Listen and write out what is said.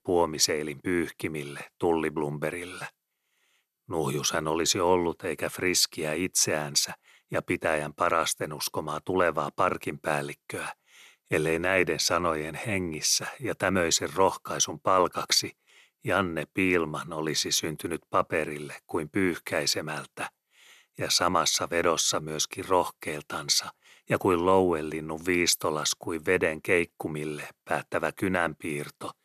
puomiseilin pyyhkimille tuliblumberillä. Nuhjushan olisi ollut eikä friskiä itseänsä ja pitäjän parasten uskomaa tulevaa parkin päällikköä, ellei näiden sanojen hengissä ja tämöisen rohkaisun palkaksi, Janne piilman olisi syntynyt paperille kuin pyyhkäisemältä ja samassa vedossa myöskin rohkeeltansa. Ja kuin Louellinnun viisto kuin veden keikkumille päättävä kynänpiirto,